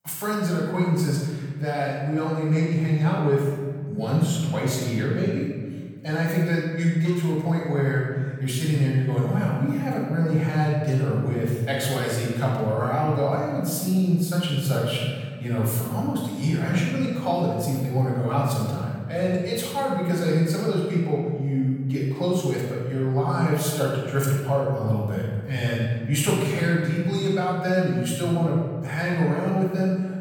friends and acquaintances that we only maybe hang out with once, twice a year, maybe. And I think that you get to a point where you're sitting there and you're going, "Wow, we haven't really had dinner with X Y Z couple." Or I'll go, "I haven't seen such and such." You know, for almost a year, I should really call them and see if they want to go out sometime. And it's hard because I think some of those people you get close with, but your lives start to drift apart a little bit, and you still care deeply about them, and you still want to hang around with them.